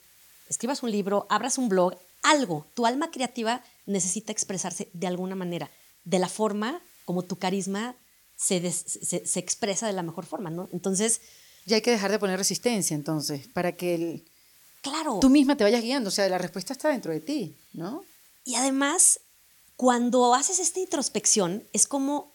escribas un libro, abras un blog, algo. Tu alma creativa necesita expresarse de alguna manera, de la forma como tu carisma se, des, se, se expresa de la mejor forma, ¿no? Entonces, ya hay que dejar de poner resistencia, entonces, para que el, claro. tú misma te vayas guiando. O sea, la respuesta está dentro de ti, ¿no? Y además, cuando haces esta introspección, es como